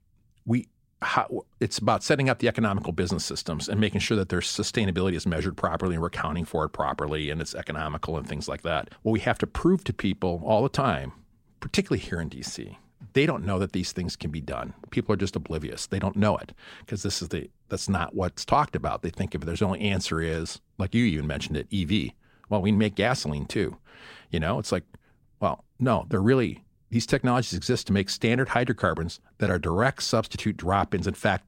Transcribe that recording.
we, how, it's about setting up the economical business systems and making sure that their sustainability is measured properly and we're accounting for it properly and it's economical and things like that. Well, we have to prove to people all the time, particularly here in DC. They don't know that these things can be done. People are just oblivious. They don't know it because this is the that's not what's talked about. They think if there's only answer is like you even mentioned it, EV. Well, we make gasoline too, you know. It's like, well, no, they're really these technologies exist to make standard hydrocarbons that are direct substitute drop-ins in fact